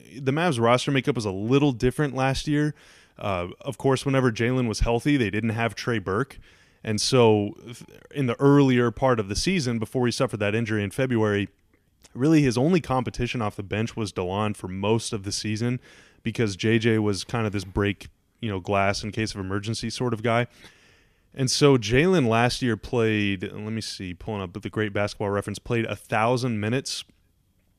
the mavs roster makeup was a little different last year uh, of course whenever jalen was healthy they didn't have trey burke and so in the earlier part of the season before he suffered that injury in february Really, his only competition off the bench was Delon for most of the season, because JJ was kind of this break, you know, glass in case of emergency sort of guy. And so Jalen last year played. Let me see, pulling up the great basketball reference. Played a thousand minutes,